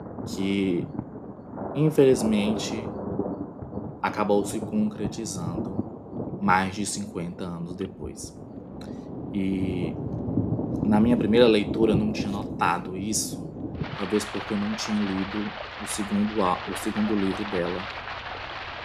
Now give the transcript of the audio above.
que infelizmente acabou se concretizando mais de 50 anos depois. E na minha primeira leitura não tinha notado isso, talvez porque eu não tinha lido o segundo o segundo livro dela.